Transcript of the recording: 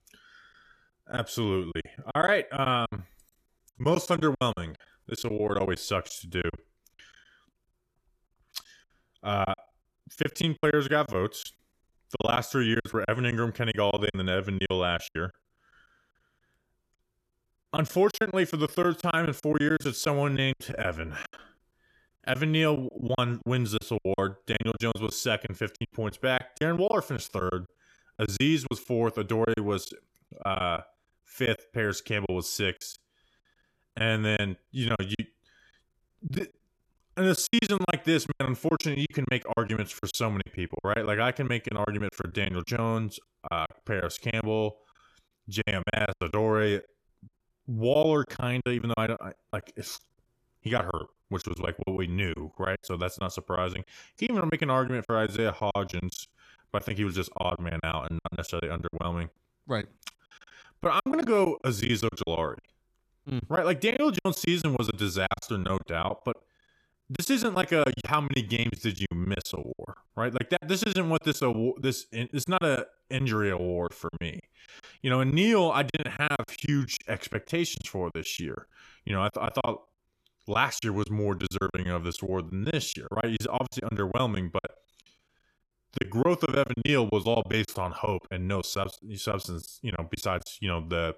Absolutely. All right. Um, most underwhelming. This award always sucks to do. Uh, 15 players got votes. The last three years were Evan Ingram, Kenny Galladay, and then Evan Neal last year. Unfortunately, for the third time in four years, it's someone named Evan. Evan Neal won, wins this award. Daniel Jones was second, 15 points back. Darren Waller finished third. Aziz was fourth. Adore was uh, fifth. Paris Campbell was sixth. And then, you know, you, the, in a season like this, man, unfortunately, you can make arguments for so many people, right? Like, I can make an argument for Daniel Jones, uh, Paris Campbell, JMS, Adore. Waller kind of, even though I don't, I, like, it's, he got hurt. Which was like what we knew, right? So that's not surprising. He Can even make an argument for Isaiah Hodgins, but I think he was just odd man out and not necessarily underwhelming, right? But I'm gonna go Azizo Jelari, mm. right? Like Daniel Jones' season was a disaster, no doubt. But this isn't like a how many games did you miss award, right? Like that. This isn't what this award. This it's not a injury award for me, you know. And Neil, I didn't have huge expectations for this year, you know. I, th- I thought. Last year was more deserving of this award than this year, right? He's obviously underwhelming, but the growth of Evan Neal was all based on hope and no subs- substance, you know, besides, you know, the